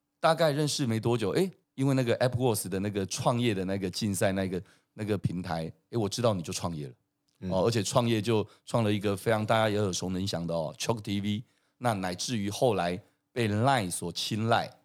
大概认识没多久，哎、欸，因为那个 Apples 的那个创业的那个竞赛，那个那个平台，哎、欸，我知道你就创业了、嗯、哦，而且创业就创了一个非常大家也有口能祥的哦 c h o l k TV，那乃至于后来被 Line 所青睐。